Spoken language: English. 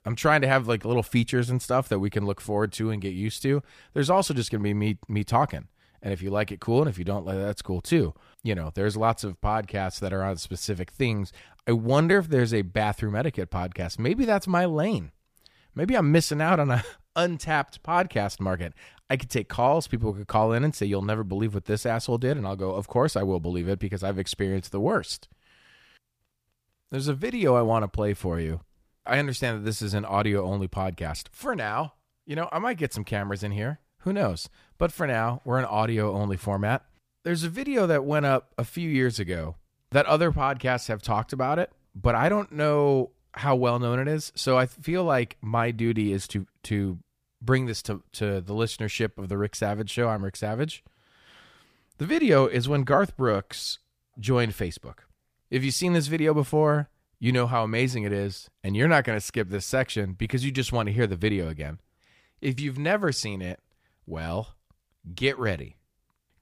I'm trying to have like little features and stuff that we can look forward to and get used to. There's also just going to be me me talking. And if you like it cool and if you don't like that's cool too. You know, there's lots of podcasts that are on specific things. I wonder if there's a bathroom etiquette podcast. Maybe that's my lane. Maybe I'm missing out on an untapped podcast market. I could take calls. People could call in and say, You'll never believe what this asshole did. And I'll go, Of course, I will believe it because I've experienced the worst. There's a video I want to play for you. I understand that this is an audio only podcast for now. You know, I might get some cameras in here. Who knows? But for now, we're an audio only format. There's a video that went up a few years ago that other podcasts have talked about it, but I don't know how well known it is. So I feel like my duty is to to bring this to to the listenership of the Rick Savage show, I'm Rick Savage. The video is when Garth Brooks joined Facebook. If you've seen this video before, you know how amazing it is and you're not going to skip this section because you just want to hear the video again. If you've never seen it, well, get ready.